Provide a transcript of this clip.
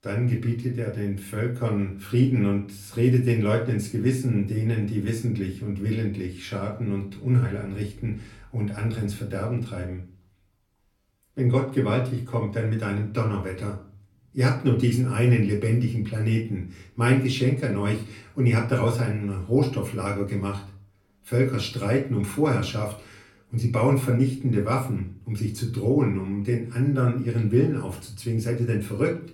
Dann gebietet er den Völkern Frieden und redet den Leuten ins Gewissen, denen, die wissentlich und willentlich Schaden und Unheil anrichten und andere ins Verderben treiben. Wenn Gott gewaltig kommt, dann mit einem Donnerwetter. Ihr habt nur diesen einen lebendigen Planeten, mein Geschenk an euch, und ihr habt daraus ein Rohstofflager gemacht. Völker streiten um Vorherrschaft. Und sie bauen vernichtende Waffen, um sich zu drohen, um den anderen ihren Willen aufzuzwingen. Seid ihr denn verrückt?